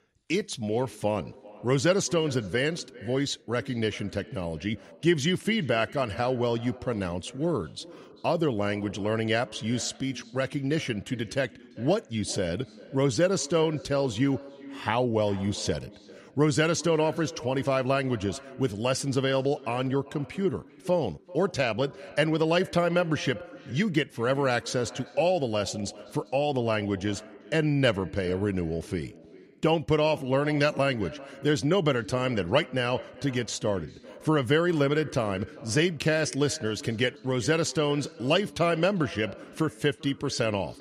it's more fun. Rosetta Stone's advanced voice recognition technology gives you feedback on how well you pronounce words. Other language learning apps use speech recognition to detect what you said. Rosetta Stone tells you how well you said it. Rosetta Stone offers 25 languages with lessons available on your computer, phone, or tablet. And with a lifetime membership, you get forever access to all the lessons for all the languages and never pay a renewal fee. Don't put off learning that language. There's no better time than right now to get started. For a very limited time, Zabcast listeners can get Rosetta Stone's lifetime membership for fifty percent off.